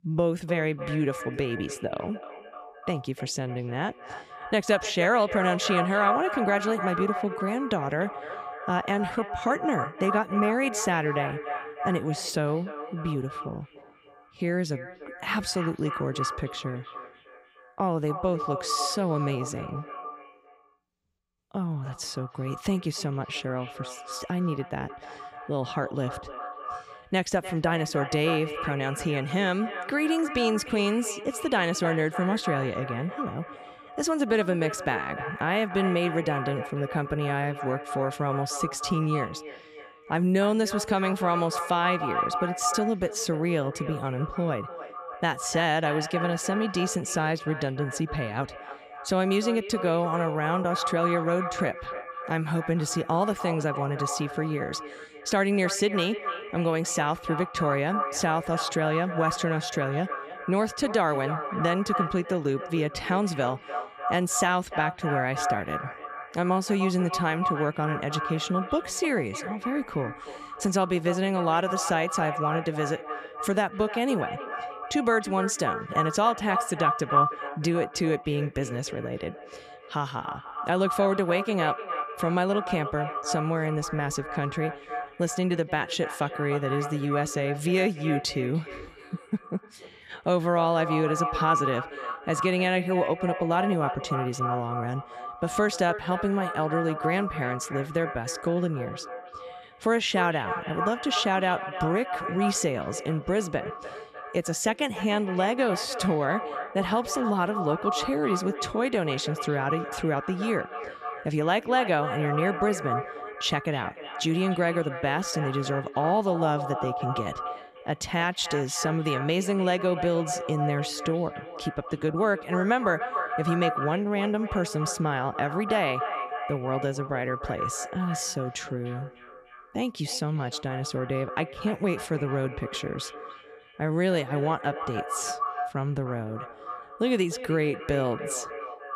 Both very beautiful babies, though. Thank you for sending that. Next up, Cheryl. Pronounce she and her. I want to congratulate my beautiful granddaughter uh, and her partner. They got married Saturday, and it was so beautiful. Here is a absolutely gorgeous picture. Oh, they both look so amazing. Oh, that's so great. Thank you so much, Cheryl. For st- I needed that little heart lift. Next up from Dinosaur Dave, pronouns he and him. Greetings, Beans Queens. It's the dinosaur nerd from Australia again. Hello. This one's a bit of a mixed bag. I have been made redundant from the company I have worked for for almost 16 years. I've known this was coming for almost five years, but it's still a bit surreal to be unemployed. That said, I was given a semi decent sized redundancy payout, so I'm using it to go on a round Australia road trip. I'm hoping to see all the things I've wanted to see for years. Starting near Sydney, I'm going south through Victoria, South Australia, Western Australia, north to Darwin, then to complete the loop via Townsville, and south back to where I started. I'm also using the time to work on an educational book series. Oh, very cool. Since I'll be visiting a lot of the sites I've wanted to visit for that book anyway. Two birds, one stone, and it's all tax deductible, due it to it being business related. Ha ha. I look forward to waking up from my little camper somewhere in this massive country. Listening to the batshit fuckery that is the USA via YouTube. Overall, I view it as a positive, as getting out of here will open up a lot of new opportunities in the long run. But first up, helping my elderly grandparents live their best golden years. For a shout out, I would love to shout out Brick Resales in Brisbane. It's a secondhand Lego store that helps a lot of local charities with toy donations throughout throughout the year. If you like Lego and you're near Brisbane, check it out judy and greg are the best and they deserve all the love that they can get attached is some of the amazing lego builds in their store keep up the good work and remember if you make one random person smile every day the world is a brighter place. Oh, so true thank you so much dinosaur dave i can't wait for the road pictures i really i want updates from the road look at these great builds